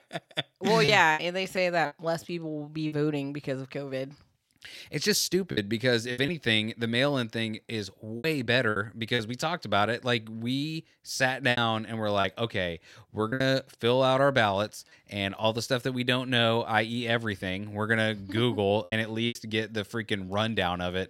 well yeah, and they say that less people will be voting because of COVID. It's just stupid because, if anything, the mail in thing is way better because we talked about it. Like, we sat down and we're like, okay, we're going to fill out our ballots and all the stuff that we don't know, i.e., everything, we're going to Google and at least get the freaking rundown of it